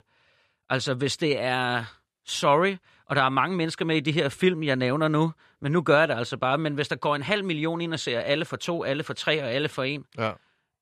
Altså hvis det er sorry... Og der er mange mennesker med i de her film jeg nævner nu, men nu gør jeg det altså bare, men hvis der går en halv million ind og ser alle for to, alle for tre og alle for en. Ja.